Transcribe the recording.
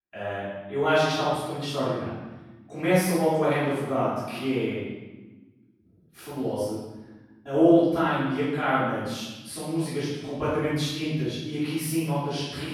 eu acho este absolutamente extraordinário começa logo com a Hand of God que é fabulosa a Old Time e a Carnage são músicas completamente distintas e aqui sim notas